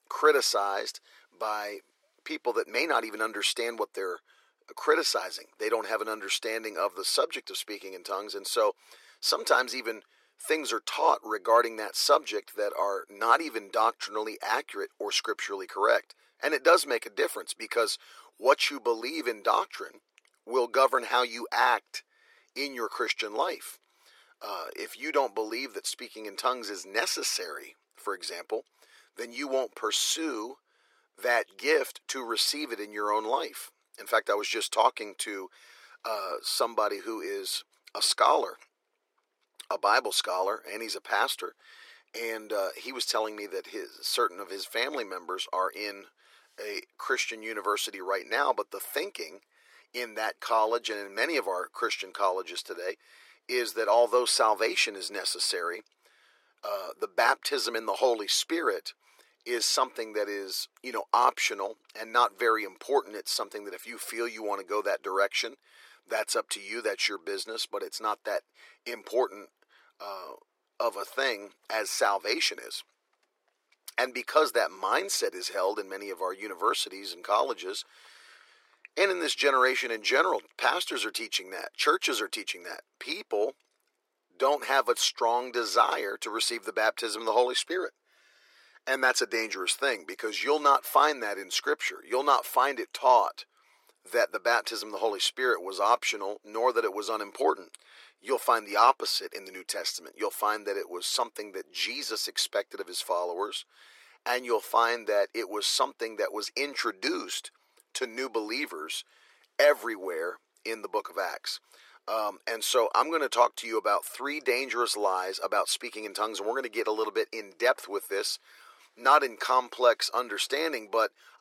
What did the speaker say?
criticized by people that may not even understand what they're criticizing they don't have an understanding of the subject of speaking in tongues and so sometimes even things are taught regarding that subject that are not even doctrinally accurate or scripturally correct and it does make a difference because what you believe in doctrine will govern how you act in your christian life uh, if you don't believe that speaking in tongues is necessary, for example, then you won't pursue that gift to receive it in your own life. In fact, I was just talking to uh, somebody who is a scholar, a Bible scholar, and he's a pastor, and uh, he was telling me that his certain of his family members are in a Christian university right now, but the thinking in that college and in many of our Christian colleges today, is that although salvation is necessary, uh, the baptism in the Holy Spirit is something that is, you know, optional and not very important. It's something that if you feel you want to go that direction, that's up to you, that's your business, but it's not that important uh, of a thing as salvation is. And because that mindset is held in many of our universities and colleges, and in this generation in general, pastors are teaching that, churches are teaching that. People don't have a strong desire to receive the baptism of the Holy Spirit. And that's a dangerous thing because you'll not find that in Scripture. You'll not find it taught that the baptism of the Holy Spirit was optional, nor that it was unimportant. You'll find the opposite in the New Testament. You'll find that it was something that Jesus expected of his followers, and you'll find that it was something that was introduced. To new believers everywhere in the book of Acts. Um, And so I'm gonna talk to you about three dangerous lies about speaking in tongues, and we're gonna get a little bit in depth with this, not in complex understanding, but